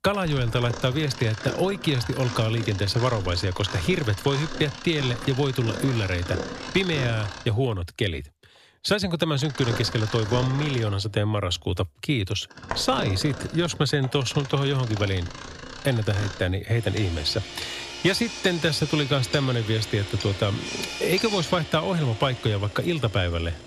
Kalajoelta laittaa viestiä, että oikeasti olkaa liikenteessä varovaisia, koska hirvet voi hyppiä tielle ja voi tulla ylläreitä, pimeää ja huonot kelit. Saisinko tämän synkkyyden keskellä toivoa miljoonan sateen marraskuuta? Kiitos. Saisit, jos mä sen tuohon johonkin väliin ennätä heittää, niin heitän ihmeessä. Ja sitten tässä tuli myös tämmöinen viesti, että tuota, eikö voisi vaihtaa ohjelmapaikkoja vaikka iltapäivälle?